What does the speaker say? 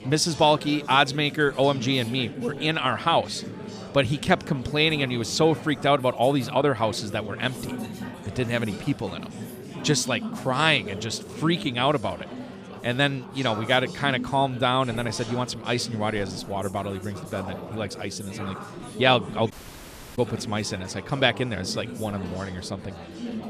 Mrs. Balky, oddsmaker, OMG, and me were in our house. But he kept complaining and he was so freaked out about all these other houses that were empty that didn't have any people in them, just like crying and just freaking out about it. And then, you know, we got to kind of calm down. And then I said, Do You want some ice in your water? He has this water bottle he brings to bed, and he likes ice in So I'm like, Yeah, I'll, I'll go put some ice in it. So I come back in there. It's like one in the morning or something,